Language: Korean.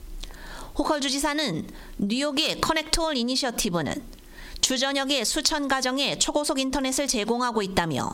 호컬 주지사는 뉴욕의 커넥트홀 이니셔티브는 주저녁의 수천 가정에 초고속 인터넷을 제공하고 있다며